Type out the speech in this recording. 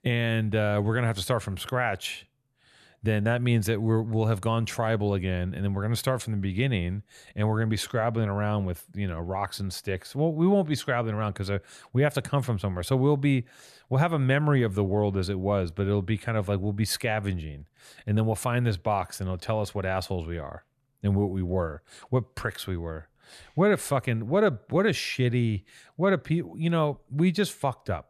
and uh, we're going to have to start from scratch. Then that means that we're, we'll have gone tribal again, and then we're going to start from the beginning, and we're going to be scrabbling around with you know rocks and sticks. Well, we won't be scrabbling around because we have to come from somewhere. So we'll be we'll have a memory of the world as it was, but it'll be kind of like we'll be scavenging, and then we'll find this box, and it'll tell us what assholes we are, and what we were, what pricks we were, what a fucking what a what a shitty what a people you know we just fucked up.